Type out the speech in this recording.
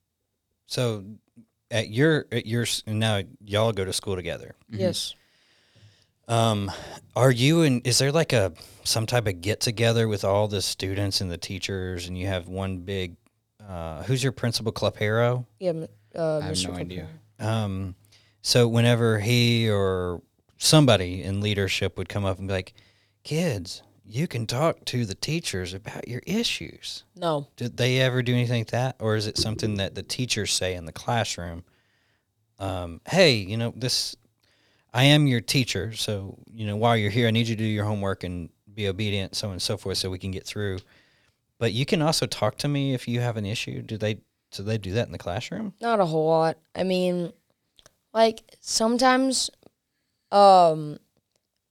so at your at your now y'all go to school together mm-hmm. yes um, are you in, is there like a, some type of get together with all the students and the teachers and you have one big, uh, who's your principal, Clapero? Yeah. Uh, I have no idea. Um, so whenever he or somebody in leadership would come up and be like, kids, you can talk to the teachers about your issues. No. Did they ever do anything like that? Or is it something that the teachers say in the classroom? Um, hey, you know, this. I am your teacher, so you know. While you're here, I need you to do your homework and be obedient, so and so forth, so we can get through. But you can also talk to me if you have an issue. Do they do they do that in the classroom? Not a whole lot. I mean, like sometimes, um,